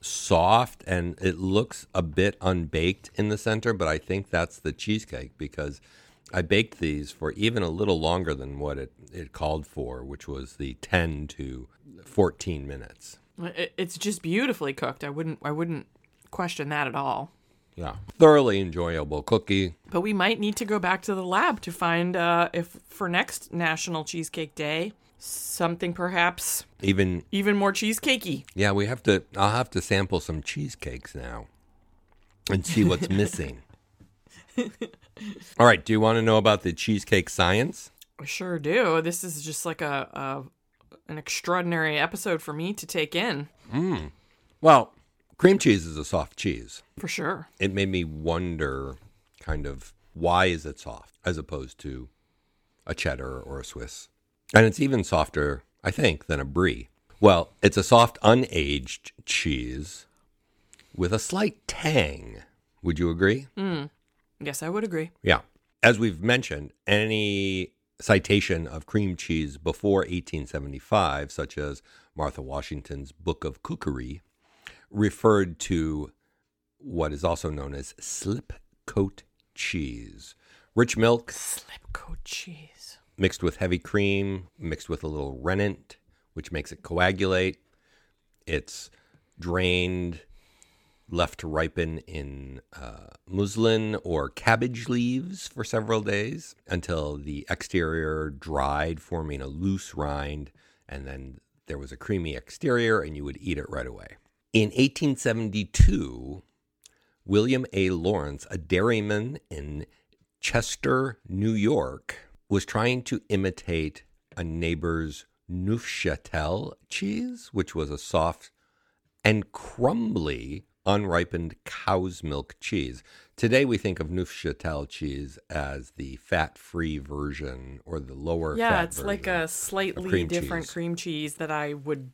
soft and it looks a bit unbaked in the center but i think that's the cheesecake because i baked these for even a little longer than what it, it called for which was the 10 to 14 minutes it's just beautifully cooked I wouldn't, I wouldn't question that at all yeah thoroughly enjoyable cookie but we might need to go back to the lab to find uh, if for next national cheesecake day something perhaps even, even more cheesecakey yeah we have to i'll have to sample some cheesecakes now and see what's missing All right, do you want to know about the cheesecake science? I sure do. This is just like a, a an extraordinary episode for me to take in. Mm. Well, cream cheese is a soft cheese. For sure. It made me wonder kind of why is it soft as opposed to a cheddar or a swiss? And it's even softer, I think, than a brie. Well, it's a soft unaged cheese with a slight tang. Would you agree? Mm yes i would agree yeah as we've mentioned any citation of cream cheese before eighteen seventy five such as martha washington's book of cookery referred to what is also known as slip coat cheese rich milk slip coat cheese. mixed with heavy cream mixed with a little rennet which makes it coagulate it's drained left to ripen in uh, muslin or cabbage leaves for several days until the exterior dried, forming a loose rind, and then there was a creamy exterior and you would eat it right away. in 1872, william a. lawrence, a dairyman in chester, new york, was trying to imitate a neighbor's neufchatel cheese, which was a soft and crumbly unripened cow's milk cheese. Today we think of neufchatel cheese as the fat-free version or the lower yeah, fat. Yeah, it's version like a slightly cream different cheese. cream cheese that I would